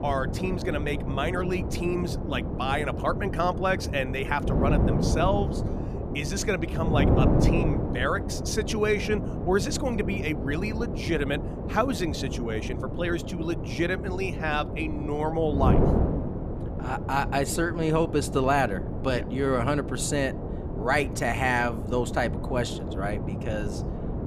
Are teams going to make minor league teams like buy an apartment complex and they have to run it themselves? Is this going to become like a team barracks situation? Or is this going to be a really legitimate housing situation for players to legitimately have a normal life? I, I, I certainly hope it's the latter, but yeah. you're 100% right to have those type of questions, right? Because